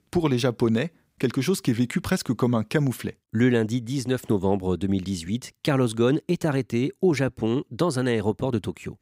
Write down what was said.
pour les Japonais... Quelque chose qui est vécu presque comme un camouflet. Le lundi 19 novembre 2018, Carlos Gone est arrêté au Japon dans un aéroport de Tokyo.